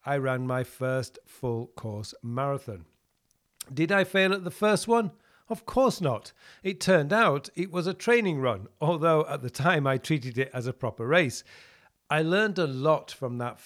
I ran my first full course marathon. Did I fail at the first one? Of course not. It turned out it was a training run, although at the time I treated it as a proper race. I learned a lot from that